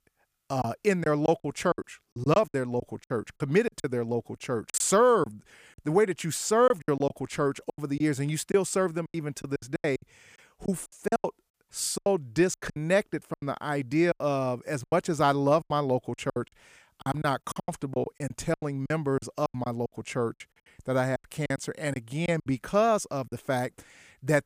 uh, in their local church love their local church committed to their local church served the way that you served your local church over the years and you still serve them even to this day who felt so disconnected from the idea of as much as i love my local church i'm not comfortable in telling members of my local church that i have cancer and again because of the fact that